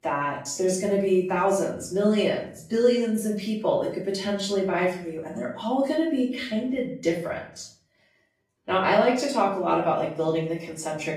that there's gonna be thousands, millions, billions of people that could potentially buy from you, and they're all gonna be kind of different. Now, I like to talk a lot about like building the